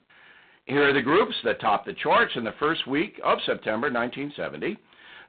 Here are the groups that topped the charts in the first week of September